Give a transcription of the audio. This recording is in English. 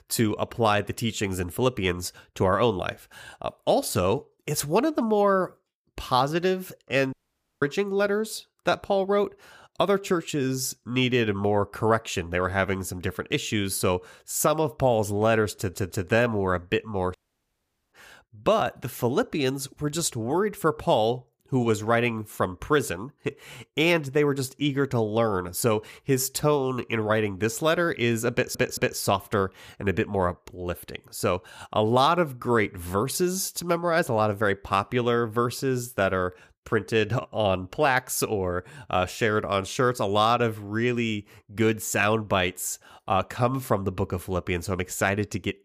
to apply the teachings in Philippians to our own life. Uh, also, it's one of the more Positive and encouraging letters that Paul wrote. Other churches needed more correction. They were having some different issues, so some of Paul's letters to them were a bit more but the Philippians were just worried for Paul who was writing from prison and they were just eager to learn so his tone in writing this letter is a bit softer and a bit more uplifting so a lot of great verses to memorize a lot of very popular verses that are printed on plaques or uh, shared on shirts a lot of really good sound bites uh, come from the book of philippians so i'm excited to get